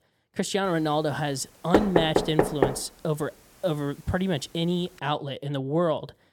Cristiano Ronaldo has unmatched influence over over pretty much any outlet in the world.